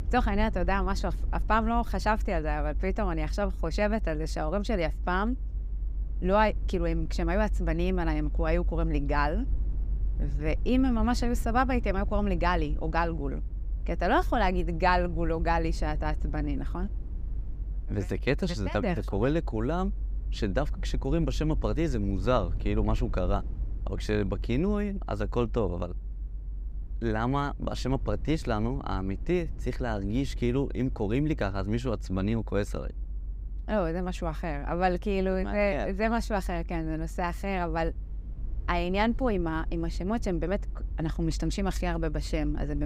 לצורך העניין, אתה יודע, מה אף פעם לא חשבתי על זה, אבל פתאום אני עכשיו חושבת על זה שההורים שלי אף פעם, לא היו, כאילו, אם, כשהם היו עצבניים, הם היו קוראים לי גל, ואם הם ממש היו סבבה איתי, הם היו קוראים לי גלי, או גלגול. כי אתה לא יכול להגיד גלגול או גלי שאתה עצבני, נכון? וזה קטע שזה קורה לכולם? שדווקא כשקוראים בשם הפרטי זה מוזר, כאילו, משהו קרה. אבל כשבכינוי, אז הכל טוב, אבל... למה בשם הפרטי שלנו, האמיתי, צריך להרגיש כאילו, אם קוראים לי ככה, אז מישהו עצבני או כועס הרי? לא, זה משהו אחר. אבל כאילו, מה... זה, זה משהו אחר, כן, זה נושא אחר, אבל... העניין פה מה, עם השמות שהם באמת... אנחנו משתמשים הכי הרבה בשם, אז זה